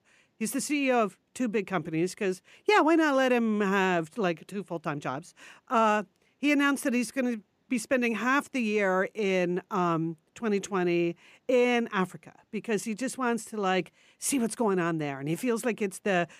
he's the ceo of two big companies because yeah why not let him have like two full-time jobs uh, he announced that he's going to be spending half the year in um, 2020 in africa because he just wants to like see what's going on there and he feels like it's the